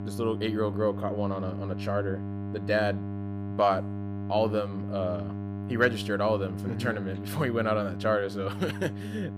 this little eight-year-old girl caught one on a on a charter. The dad bought all of them. Uh, he registered all of them for the mm-hmm. tournament before he went out on that charter. So